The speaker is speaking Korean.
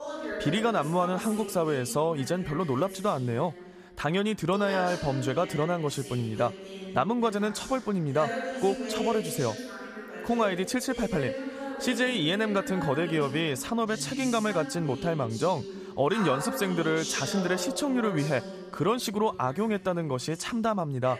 비리가 난무하는 한국 사회에서 이젠 별로 놀랍지도 않네요. 당연히 드러나야 할 범죄가 드러난 것일 뿐입니다. 남은 과제는 처벌 뿐입니다. 꼭 처벌해주세요. 콩 아이디 7788님 CJ E&M n 같은 거대 기업이 산업에 책임감을 갖진 못할 망정 어린 연습생들을 자신들의 시청률을 위해 그런 식으로 악용했다는 것이 참담합니다.